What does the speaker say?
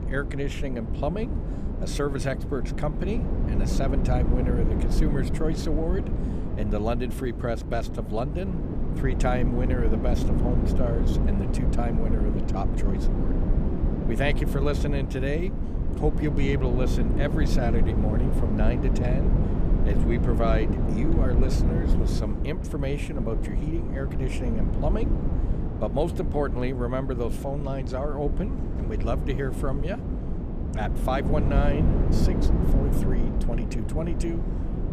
Air Conditioning, and Plumbing, a service experts company, and a seven time winner of the Consumer's Choice Award and the London Free Press Best of London, three time winner of the Best of Home Stars, and the two time winner of the Top Choice Award. We thank you for listening today. Hope you'll be able to listen every Saturday morning from 9 to 10 as we provide you our listeners with some information about your heating, air conditioning and plumbing, but most importantly, remember those phone lines are open and we'd love to hear from you at